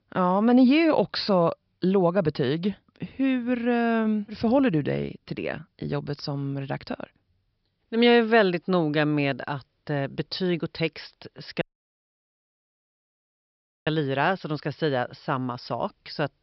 Ja, men ni ger ju också låga betyg. Hur, hur förhåller du dig till det i jobbet som redaktör? Jag är väldigt noga med att betyg och text ska lira så de ska säga samma sak så att